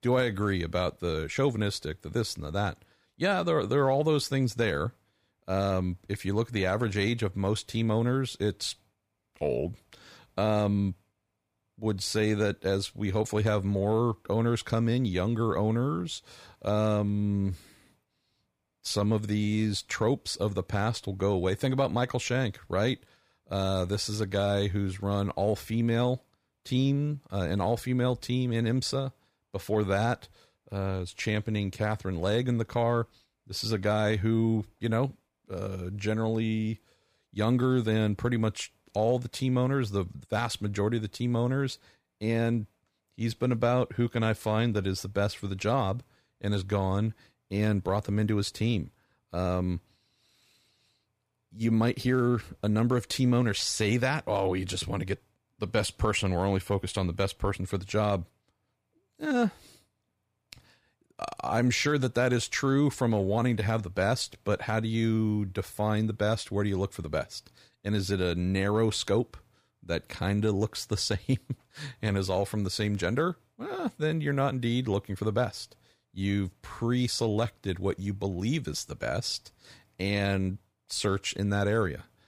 do I agree about the chauvinistic, the this and the that? Yeah, there are, there are all those things there. Um if you look at the average age of most team owners, it's old. Um would say that as we hopefully have more owners come in, younger owners, um some of these tropes of the past will go away. Think about Michael Shank, right? Uh this is a guy who's run all female team, uh an all-female team in IMSA before that. Uh was championing Catherine leg in the car. This is a guy who, you know uh generally younger than pretty much all the team owners the vast majority of the team owners and he's been about who can i find that is the best for the job and has gone and brought them into his team um, you might hear a number of team owners say that oh we just want to get the best person we're only focused on the best person for the job uh eh. I'm sure that that is true from a wanting to have the best, but how do you define the best? Where do you look for the best? And is it a narrow scope that kind of looks the same and is all from the same gender? Well, then you're not indeed looking for the best. You've pre selected what you believe is the best and search in that area.